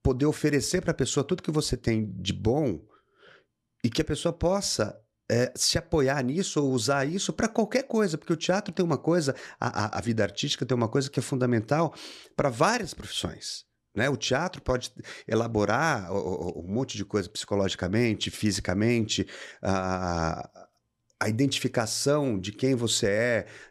poder oferecer para a pessoa tudo que você tem de bom e que a pessoa possa é, se apoiar nisso ou usar isso para qualquer coisa, porque o teatro tem uma coisa, a, a vida artística tem uma coisa que é fundamental para várias profissões. O teatro pode elaborar um monte de coisa psicologicamente, fisicamente, a, a identificação de quem você é,